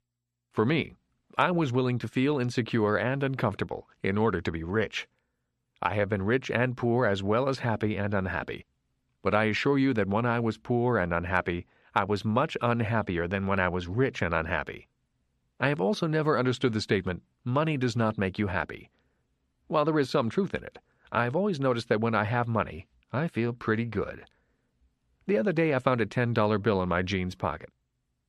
For me, I was willing to feel insecure and uncomfortable in order to be rich. I have been rich and poor as well as happy and unhappy. But I assure you that when I was poor and unhappy, I was much unhappier than when I was rich and unhappy. I have also never understood the statement, money does not make you happy. While there is some truth in it, I have always noticed that when I have money, I feel pretty good. The other day I found a $10 bill in my jeans pocket.